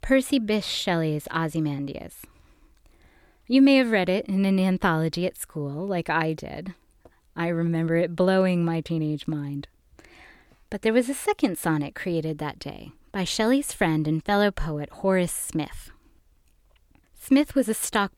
Percy Bysshe Shelley's Ozymandias. You may have read it in an anthology at school, like I did. I remember it blowing my teenage mind. But there was a second sonnet created that day, by Shelley's friend and fellow poet, Horace Smith. Smith was a